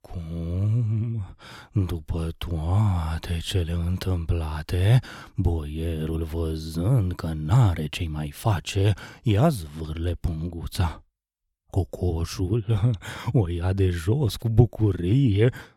după toate cele întâmplate, boierul văzând că n-are ce mai face, ia zvârle punguța. Cocoșul o ia de jos cu bucurie,